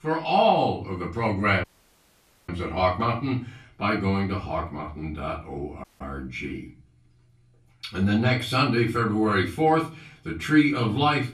all of the programs at Hawk Mountain by going to hawkmountain.org and then next Sunday, February 4th, the Tree of Life